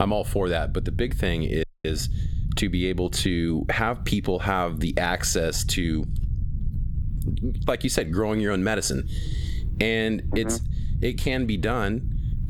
I'm all for that. But the big thing is. To be able to have people have the access to, like you said, growing your own medicine, and mm-hmm. it's it can be done,